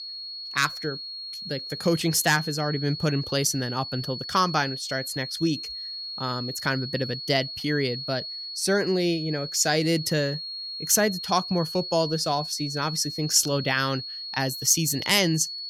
after like the coaching staff has already been put in place, and then up until the combine which starts next week, um it's kind of a bit of a dead period. But certainly, you know, excited to excited to talk more football this offseason. Obviously, things slow down as the season ends.